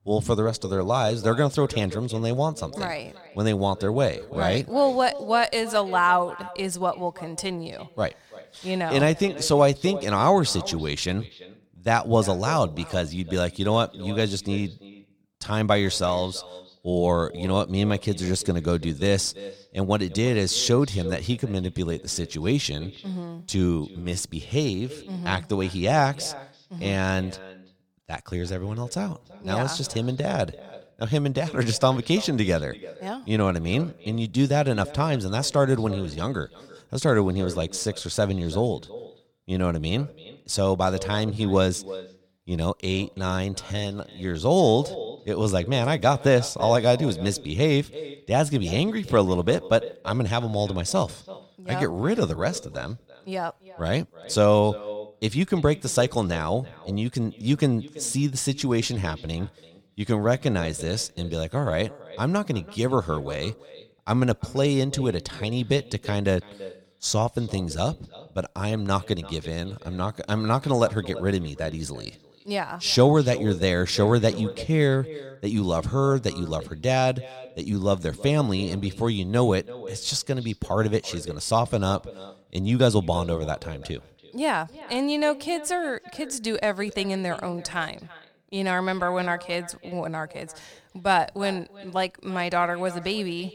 mm-hmm. for the rest of their lives they're going to throw tantrums when they want something right when they want their way right? right well what what is allowed is what will continue right you know and i think so i think in our situation that was allowed because you'd be like, you know what, you guys just need time by yourselves, or you know what, me and my kids are just gonna go do this. And what it did is showed him that he could manipulate the situation mm-hmm. to misbehave, mm-hmm. act the way he acts, mm-hmm. and that clears everyone else out. Now yeah. it's just him and dad. Now him and dad are just on vacation together. Yeah. You know what I mean? And you do that enough times, and that started when he was younger. That started when he was like six or seven years old. You know what I mean? So by the time he was, you know, eight, nine, 10 years old, it was like, man, I got this. All I got to do is misbehave. Dad's going to be angry for a little bit, but I'm going to have them all to myself. Yep. I get rid of the rest of them. Yep. Right. So if you can break the cycle now and you can, you can see the situation happening, you can recognize this and be like, all right, I'm not going to give her her way. I'm going to play into it a tiny bit to kind of soften things up but I am not going to give in. I'm not I'm not going to let her get rid of me that easily. Yeah. Show her that you're there, show her that mm-hmm. you care, that you love her, that you love her dad, that you love their family and before you know it, it's just going to be part of it. She's going to soften up and you guys will bond over that time too. Yeah. And you know kids are kids do everything in their own time. You know, I remember when our kids when our kids, but when like my daughter was a baby,